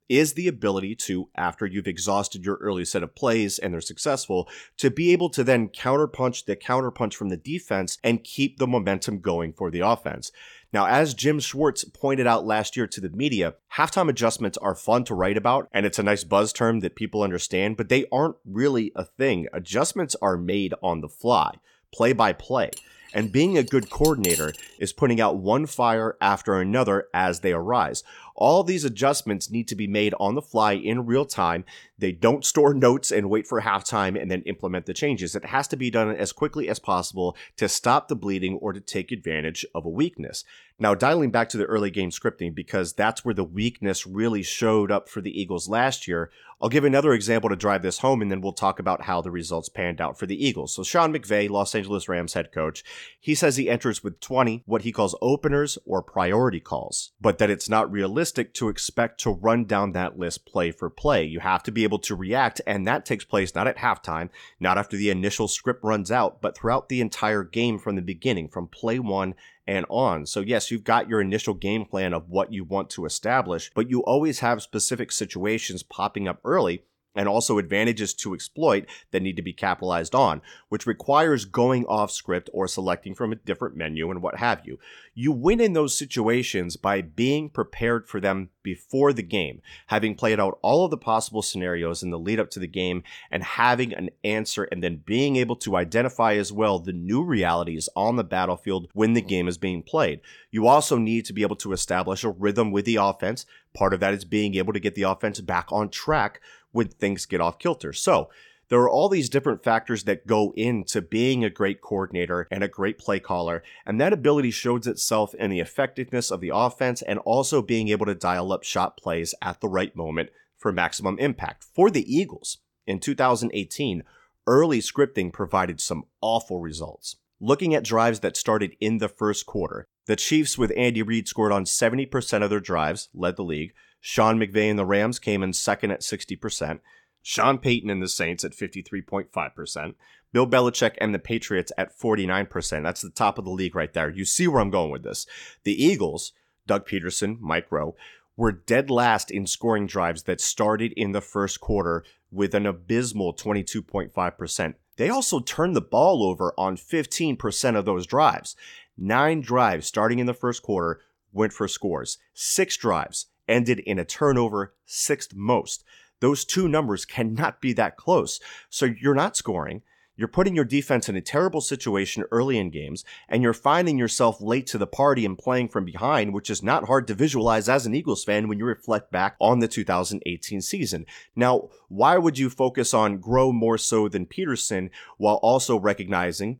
is the ability to after you've exhausted your early set of plays and they're successful to be able to then counterpunch the counterpunch from the defense and keep the momentum going for the offense. Now, as Jim Schwartz pointed out last year to the media, halftime adjustments are fun to write about, and it's a nice buzz term that people understand, but they aren't really a thing. Adjustments are made on the fly, play by play. And being a good coordinator is putting out one fire after another as they arise. All these adjustments need to be made on the fly in real time. They don't store notes and wait for halftime and then implement the changes. It has to be done as quickly as possible to stop the bleeding or to take advantage of a weakness. Now, dialing back to the early game scripting, because that's where the weakness really showed up for the Eagles last year. I'll give another example to drive this home and then we'll talk about how the results panned out for the Eagles. So Sean McVay, Los Angeles Rams head coach, he says he enters with 20 what he calls openers or priority calls, but that it's not realistic to expect to run down that list play for play. You have to be able to react and that takes place not at halftime, not after the initial script runs out, but throughout the entire game from the beginning, from play 1. And on. So, yes, you've got your initial game plan of what you want to establish, but you always have specific situations popping up early. And also, advantages to exploit that need to be capitalized on, which requires going off script or selecting from a different menu and what have you. You win in those situations by being prepared for them before the game, having played out all of the possible scenarios in the lead up to the game and having an answer, and then being able to identify as well the new realities on the battlefield when the game is being played. You also need to be able to establish a rhythm with the offense. Part of that is being able to get the offense back on track when things get off kilter so there are all these different factors that go into being a great coordinator and a great play caller and that ability shows itself in the effectiveness of the offense and also being able to dial up shot plays at the right moment for maximum impact for the eagles in 2018 early scripting provided some awful results looking at drives that started in the first quarter the Chiefs with Andy Reid scored on 70% of their drives, led the league. Sean McVay and the Rams came in second at 60%. Sean Payton and the Saints at 53.5%. Bill Belichick and the Patriots at 49%. That's the top of the league right there. You see where I'm going with this. The Eagles, Doug Peterson, Mike Rowe, were dead last in scoring drives that started in the first quarter with an abysmal 22.5%. They also turned the ball over on 15% of those drives. Nine drives starting in the first quarter went for scores. Six drives ended in a turnover, sixth most. Those two numbers cannot be that close. So you're not scoring you're putting your defense in a terrible situation early in games and you're finding yourself late to the party and playing from behind which is not hard to visualize as an eagles fan when you reflect back on the 2018 season now why would you focus on grow more so than peterson while also recognizing